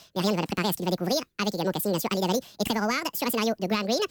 mais rien ne va le préparer à ce qu'il va découvrir avec également au casting bien sûr Ali Davali et Trevor Howard sur un scénario de Graham Green. Euh,